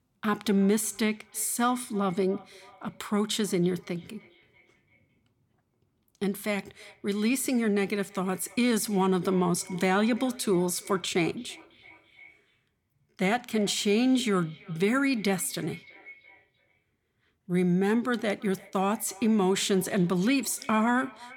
Optimistic, self loving approaches in your thinking. In fact, releasing your negative thoughts is one of the most valuable tools for change. That can change your very destiny. Remember that your thoughts, emotions, and beliefs are